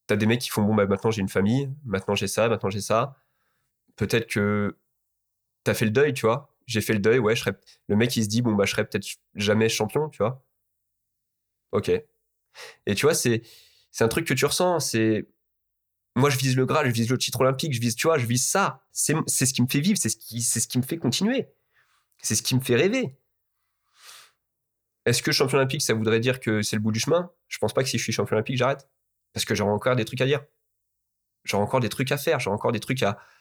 t'as des mecs qui font, bon, bah, maintenant j'ai une famille, maintenant j'ai ça, maintenant j'ai ça. Peut-être que t'as fait le deuil, tu vois. J'ai fait le deuil, ouais. Je serais... Le mec qui se dit, bon, bah je serais peut-être jamais champion, tu vois. Ok. Et tu vois, c'est, c'est un truc que tu ressens. C'est, moi, je vise le gras, je vise le titre olympique, je vise, tu vois, je vise ça. C'est, c'est ce qui me fait vivre, c'est ce qui, c'est ce qui me fait continuer, c'est ce qui me fait rêver. Est-ce que champion olympique, ça voudrait dire que c'est le bout du chemin? Je pense pas que si je suis champion olympique, j'arrête. Parce que j'aurai encore des trucs à dire. J'aurai encore des trucs à faire. J'aurai encore des trucs à,